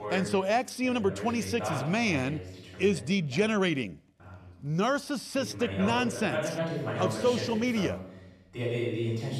And so, axiom number 26 is man is degenerating. Narcissistic nonsense of social media.